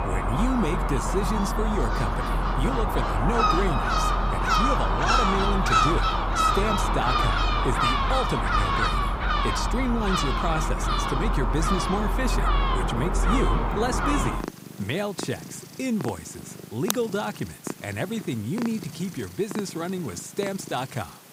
When you make decisions for your company, you look for the no-brainers. And if you have a lot of mailing to do, Stamps.com is the ultimate no-brainer. It streamlines your processes to make your business more efficient, which makes you less busy. Mail checks, invoices, legal documents, and everything you need to keep your business running with Stamps.com.